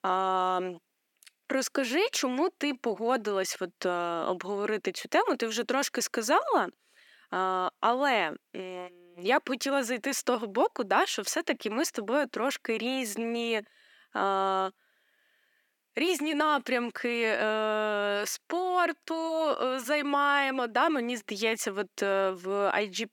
Розкажи, чому ти погодилась от обговорити цю тему? Ти вже трошки сказала. Uh, але я б хотіла зайти з того боку, да, що все-таки ми з тобою трошки різні. Uh... Різні напрямки е, спорту е, займаємо. Да? Мені здається, от, в